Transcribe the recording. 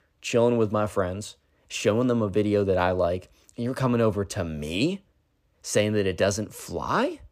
chilling with my friends, showing them a video that I like, and you're coming over to me saying that it doesn't fly?